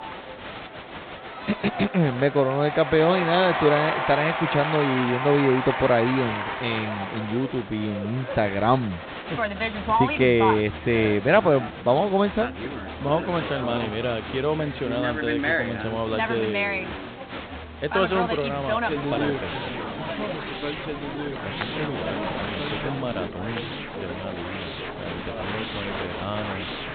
me coronó el campeón y nada. Estarán escuchando y viendo videitos por ahí en, en, en YouTube y en Instagram. Así que, verá, este, pues vamos a comenzar. Vamos a comenzar, Manny. Mira, quiero mencionar antes de que comencemos a hablar de. Esto va a ser un programa para empezar. Bastante relax, Manny. Esto fue un maratón de una liga. O sea, empezando con el verano,